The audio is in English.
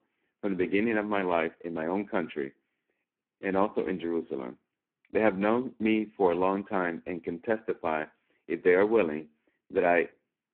from the beginning of my life in my own country and also in Jerusalem, they have known me for a long time and can testify, if they are willing, that I.